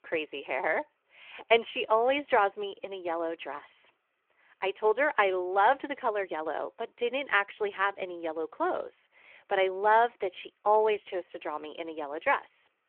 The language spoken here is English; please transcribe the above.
crazy hair. And she always draws me in a yellow dress. I told her I loved the color yellow, but didn't actually have any yellow clothes. But I love that she always chose to draw me in a yellow dress.